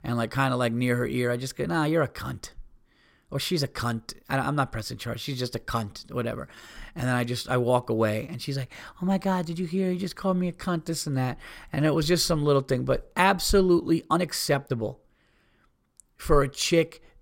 and, like, kind of, like, near her ear, I just go, no, nah, you're a cunt, or she's a cunt, I'm not pressing charges, she's just a cunt, whatever, and then I just, I walk away, and she's like, oh, my God, did you hear, you just called me a cunt, this and that, and it was just some little thing, but absolutely unacceptable for a chick